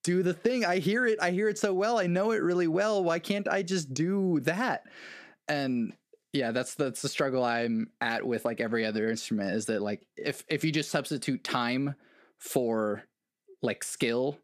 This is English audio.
do the thing i hear it i hear it so well i know it really well why can't i just do that and yeah that's the, that's the struggle i'm at with like every other instrument is that like if if you just substitute time for like skill